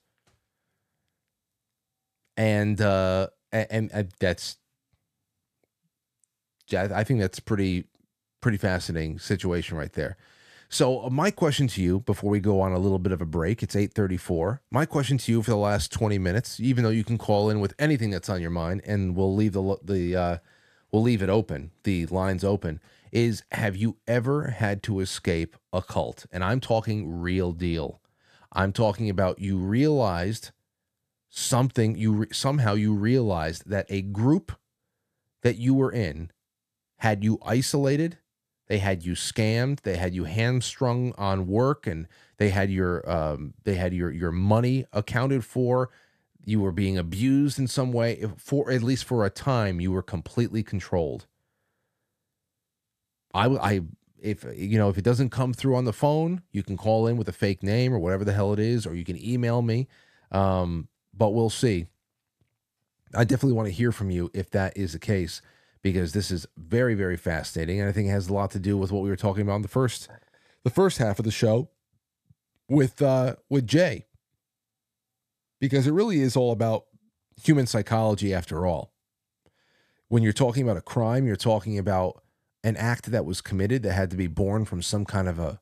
and uh and, and, and that's i think that's pretty pretty fascinating situation right there so my question to you before we go on a little bit of a break it's 8.34 my question to you for the last 20 minutes even though you can call in with anything that's on your mind and we'll leave the, the uh, we'll leave it open the lines open is have you ever had to escape a cult and i'm talking real deal i'm talking about you realized something you re- somehow you realized that a group that you were in had you isolated they had you scammed, they had you hamstrung on work and they had your um, they had your your money accounted for. You were being abused in some way for at least for a time you were completely controlled. I I if you know if it doesn't come through on the phone, you can call in with a fake name or whatever the hell it is or you can email me. Um, but we'll see. I definitely want to hear from you if that is the case. Because this is very, very fascinating. And I think it has a lot to do with what we were talking about in the first, the first half of the show with, uh, with Jay. Because it really is all about human psychology after all. When you're talking about a crime, you're talking about an act that was committed that had to be born from some kind of a